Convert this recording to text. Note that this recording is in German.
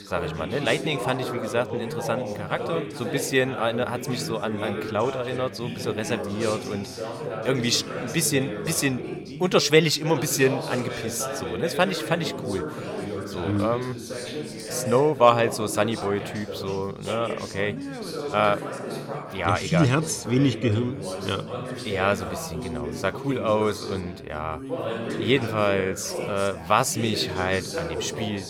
sage ich mal. Ne? Lightning fand ich, wie gesagt, einen interessanten Charakter. So ein bisschen ne, hat es mich so an, an Cloud erinnert, so ein bisschen reserviert und irgendwie ein bisschen, ein bisschen unterschwellig immer ein bisschen angepisst, so. Ne? Das fand ich, fand ich cool. So, mhm. Ähm, Snow war halt so Sunnyboy-Typ, so, ne, okay. Äh, ja, ja viel egal. Viel Herz, wenig Gehirn, ja. Ja, so ein bisschen, genau. Sah cool aus und ja. Jedenfalls, äh, was mich halt an dem Spiel